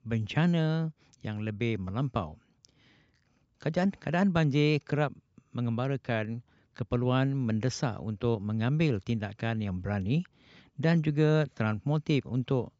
bencana yang lebih melampau. Kajian keadaan banjir kerap mengembarakan keperluan mendesak untuk mengambil tindakan yang berani dan juga transmotif untuk